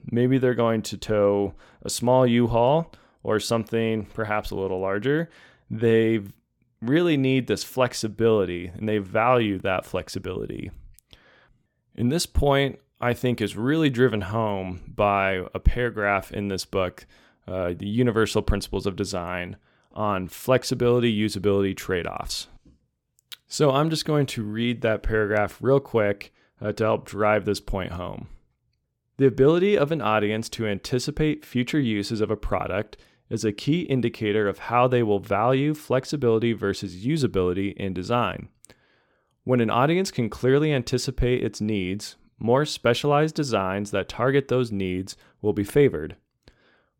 maybe they're going to tow a small U haul or something perhaps a little larger. They really need this flexibility and they value that flexibility. In this point, i think is really driven home by a paragraph in this book uh, the universal principles of design on flexibility usability trade-offs so i'm just going to read that paragraph real quick uh, to help drive this point home the ability of an audience to anticipate future uses of a product is a key indicator of how they will value flexibility versus usability in design when an audience can clearly anticipate its needs more specialized designs that target those needs will be favored